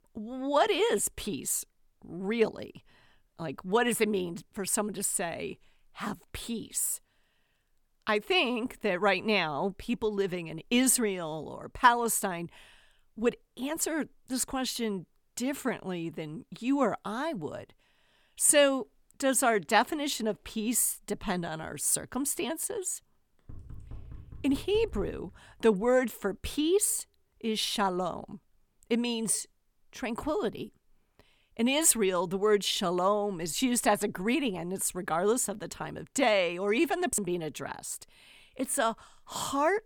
what is peace really? Like, what does it mean for someone to say, have peace? I think that right now, people living in Israel or Palestine would answer this question differently than you or I would. So, does our definition of peace depend on our circumstances? In Hebrew, the word for peace is shalom, it means tranquility. In Israel the word Shalom is used as a greeting and it's regardless of the time of day or even the person being addressed. It's a